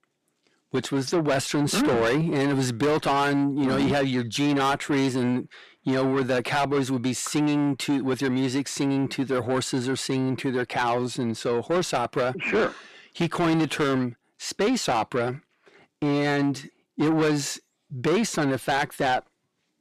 which was the western story, mm-hmm. and it was built on, you know, mm-hmm. you have your Gene Autrys and you know where the cowboys would be singing to with their music, singing to their horses or singing to their cows, and so horse opera. Sure, he coined the term space opera, and it was based on the fact that